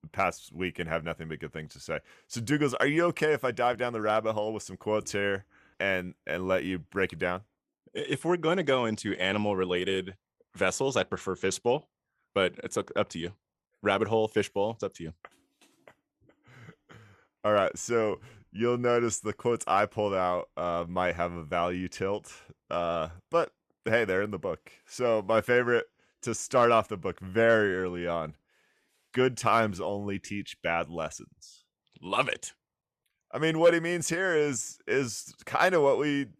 past week and have nothing but good things to say. So, Dougal's, are you okay if I dive down the rabbit hole with some quotes here and and let you break it down? If we're going to go into animal related vessels, I prefer fishbowl, but it's up up to you. Rabbit hole, fishbowl, it's up to you. All right. So you'll notice the quotes I pulled out uh, might have a value tilt, uh, but. Hey, they're in the book. So my favorite to start off the book very early on. Good times only teach bad lessons. Love it. I mean, what he means here is is kind of what we